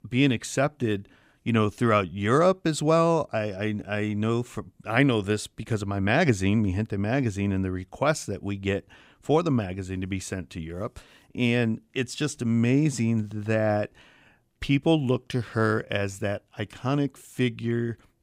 being accepted, you know, throughout Europe as well. I, I, I know from, I know this because of my magazine, Mi gente magazine, and the requests that we get for the magazine to be sent to Europe, and it's just amazing that people look to her as that iconic figure